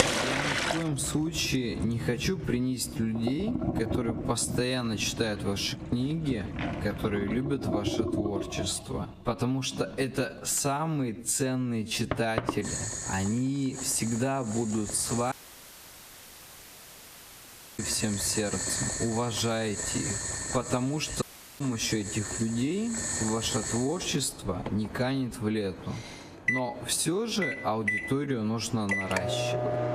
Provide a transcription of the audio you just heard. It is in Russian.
И я ни в коем случае не хочу принести людей, которые постоянно читают ваши книги, которые любят ваше творчество. Потому что это самые ценные читатели. Они всегда будут с вами любите всем сердцем. Уважайте их. Потому что помощью этих людей ваше творчество не канет в лету. Но все же аудиторию нужно